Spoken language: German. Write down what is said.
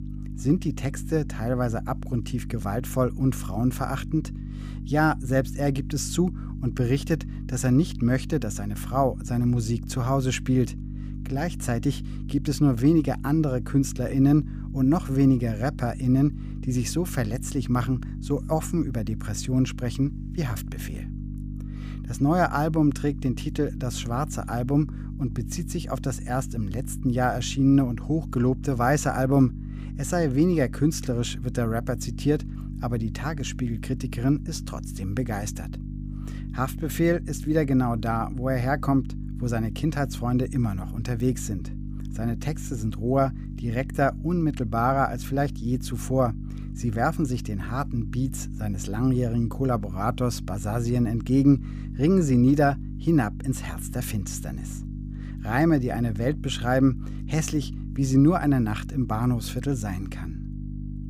Sind die Texte teilweise abgrundtief gewaltvoll und frauenverachtend? Ja, selbst er gibt es zu und berichtet, dass er nicht möchte, dass seine Frau seine Musik zu Hause spielt. Gleichzeitig gibt es nur wenige andere KünstlerInnen und noch weniger RapperInnen, die sich so verletzlich machen, so offen über Depressionen sprechen wie Haftbefehl. Das neue Album trägt den Titel Das Schwarze Album und bezieht sich auf das erst im letzten Jahr erschienene und hochgelobte weiße Album. Es sei weniger künstlerisch, wird der Rapper zitiert, aber die Tagesspiegelkritikerin ist trotzdem begeistert. Haftbefehl ist wieder genau da, wo er herkommt, wo seine Kindheitsfreunde immer noch unterwegs sind. Seine Texte sind roher, direkter, unmittelbarer als vielleicht je zuvor. Sie werfen sich den harten Beats seines langjährigen Kollaborators Basasien entgegen, ringen sie nieder, hinab ins Herz der Finsternis. Reime, die eine Welt beschreiben, hässlich. Wie sie nur eine Nacht im Bahnhofsviertel sein kann.